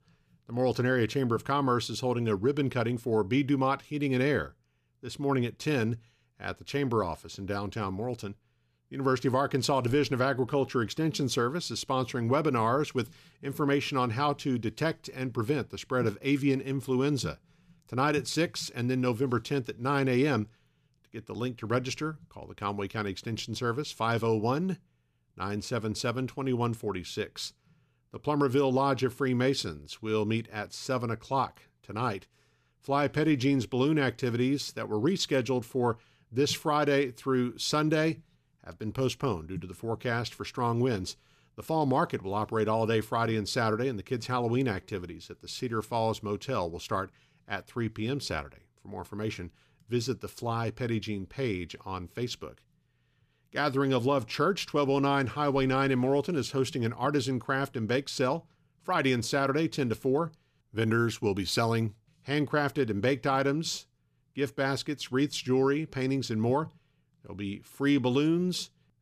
The Morrilton Area Chamber of Commerce is holding a ribbon cutting for B Dumont Heating and Air this morning at 10 at the Chamber office in downtown Morrilton. University of Arkansas Division of Agriculture Extension Service is sponsoring webinars with information on how to detect and prevent the spread of avian influenza. Tonight at 6 and then November 10th at 9 a.m. To get the link to register, call the Conway County Extension Service 501 977 2146. The Plummerville Lodge of Freemasons will meet at 7 o'clock tonight. Fly Petty Jeans balloon activities that were rescheduled for this Friday through Sunday have been postponed due to the forecast for strong winds. The fall market will operate all day Friday and Saturday, and the kids' Halloween activities at the Cedar Falls Motel will start at 3 p.m. Saturday. For more information, visit the Fly Petty Jean page on Facebook. Gathering of Love Church, 1209 Highway 9 in Moralton, is hosting an artisan craft and bake sale Friday and Saturday, 10 to 4. Vendors will be selling handcrafted and baked items, gift baskets, wreaths, jewelry, paintings, and more. There will be free balloons